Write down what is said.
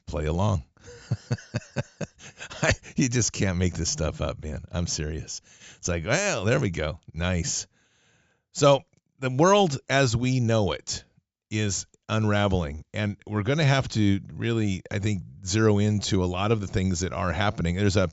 play along. you just can't make this stuff up, man. I'm serious. It's like, well, there we go. Nice. So the world as we know it is unraveling, and we're going to have to really, I think, zero into a lot of the things that are happening. There's a